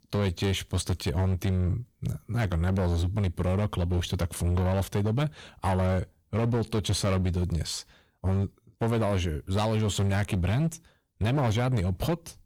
to je tiež v podstate on tým, no, no nebol za úplný prorok, lebo už to tak fungovalo v tej dobe, ale robil to, čo sa robí dodnes. On povedal, že založil som nejaký brand, nemal žiadny obchod,